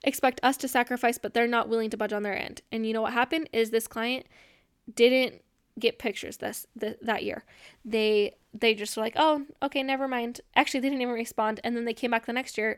expect us to sacrifice but they're not willing to budge on their end and you know what happened is this client didn't get pictures this th- that year they they just were like oh okay never mind actually they didn't even respond and then they came back the next year